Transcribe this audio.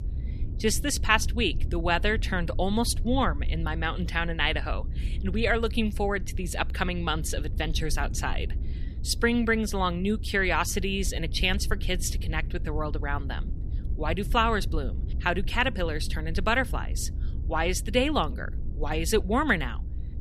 Just this past week, the weather turned almost warm in my mountain town in Idaho, and we are looking forward to these upcoming months of adventures outside. Spring brings along new curiosities and a chance for kids to connect with the world around them. Why do flowers bloom? How do caterpillars turn into butterflies? Why is the day longer? Why is it warmer now?